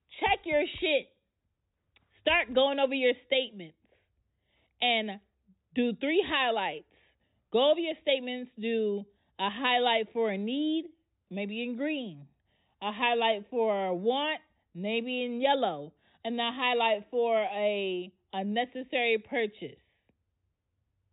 Check your shit start going over your statements and do three highlights go over your statements do a highlight for a need maybe in green a highlight for a want maybe in yellow and a highlight for a unnecessary purchase